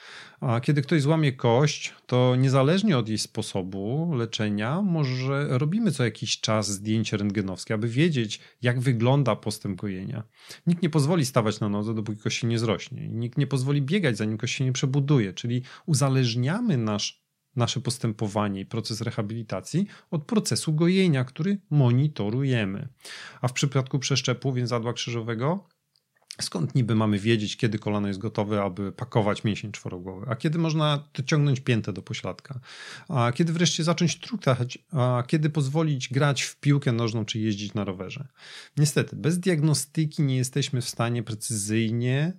A kiedy ktoś złamie kość, to niezależnie od jej sposobu leczenia, może robimy co jakiś czas zdjęcie rentgenowskie, aby wiedzieć jak wygląda postęp gojenia. Nikt nie pozwoli stawać na nodze, dopóki kość się nie zrośnie. Nikt nie pozwoli biegać, zanim kość się nie przebuduje. Czyli uzależniamy nasz, nasze postępowanie i proces rehabilitacji od procesu gojenia, który monitorujemy. A w przypadku przeszczepu więzadła krzyżowego. Skąd niby mamy wiedzieć, kiedy kolano jest gotowe, aby pakować mięsień czworogłowy? A kiedy można dociągnąć piętę do pośladka? A kiedy wreszcie zacząć trutać? A kiedy pozwolić grać w piłkę nożną, czy jeździć na rowerze? Niestety, bez diagnostyki nie jesteśmy w stanie precyzyjnie